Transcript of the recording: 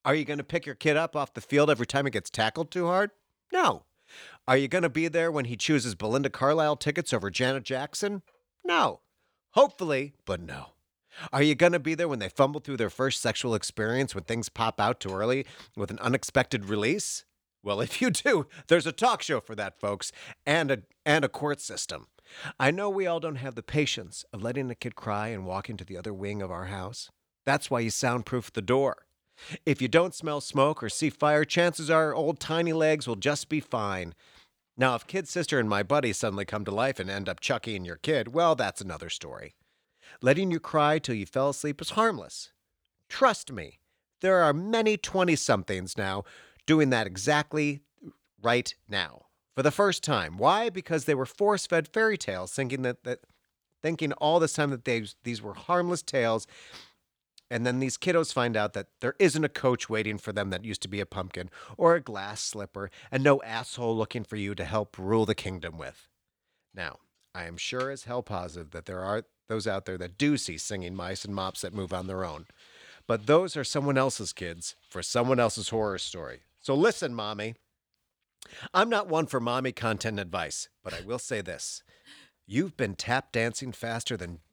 Are you gonna pick your kid up off the field every time it gets tackled too hard? No. Are you gonna be there when he chooses Belinda Carlisle tickets over Janet Jackson? No. Hopefully, but no. Are you gonna be there when they fumble through their first sexual experience when things pop out too early with an unexpected release? Well, if you do, there's a talk show for that folks and a and a court system. I know we all don't have the patience of letting a kid cry and walk into the other wing of our house. That's why you soundproof the door. If you don't smell smoke or see fire, chances are old tiny legs will just be fine. Now, if kid sister and my buddy suddenly come to life and end up chucking your kid, well, that's another story. Letting you cry till you fell asleep is harmless. Trust me, there are many 20-somethings now doing that exactly right now. For the first time. Why? Because they were force-fed fairy tales, thinking that, that thinking all this time that they, these were harmless tales... And then these kiddos find out that there isn't a coach waiting for them that used to be a pumpkin or a glass slipper, and no asshole looking for you to help rule the kingdom with. Now, I am sure as hell positive that there are those out there that do see singing mice and mops that move on their own. But those are someone else's kids for someone else's horror story. So listen, mommy. I'm not one for mommy content advice, but I will say this you've been tap dancing faster than.